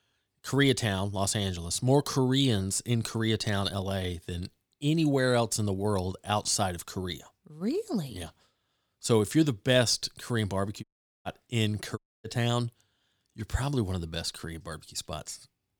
Koreatown, Los Angeles. More Koreans in Koreatown, LA than anywhere else in the world outside of Korea. Really? Yeah. So if you're the best Korean barbecue spot in Koreatown, you're probably one of the best Korean barbecue spots